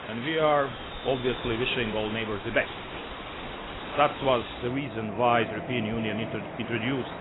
And we are obviously wishing all neighbors the best. That was the reason why the European Union inter-